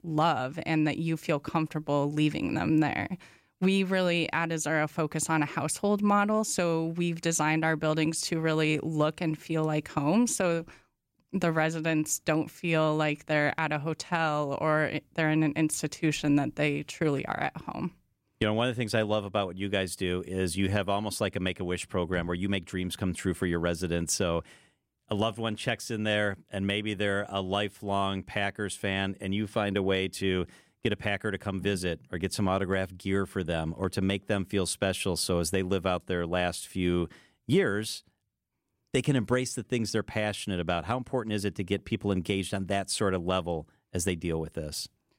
love and that you feel comfortable leaving them there we really as our focus on a household model so we've designed our buildings to really look and feel like home so the residents don't feel like they're at a hotel or they're in an institution that they truly are at home you know one of the things i love about what you guys do is you have almost like a make-a-wish program where you make dreams come true for your residents so a loved one checks in there and maybe they're a lifelong packers fan and you find a way to Get a packer to come visit or get some autographed gear for them or to make them feel special so as they live out their last few years, they can embrace the things they're passionate about. How important is it to get people engaged on that sort of level as they deal with this?